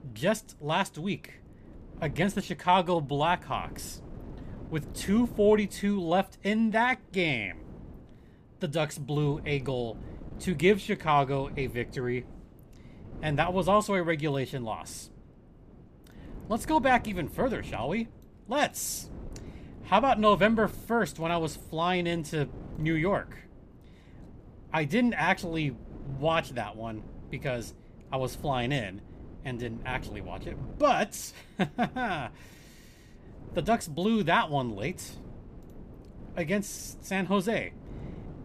just last week against the Chicago Blackhawks. With 2.42 left in that game, the Ducks blew a goal to give Chicago a victory. And that was also a regulation loss. Let's go back even further, shall we? Let's. How about November 1st when I was flying into New York? I didn't actually watch that one because I was flying in and didn't actually watch it, but the Ducks blew that one late against San Jose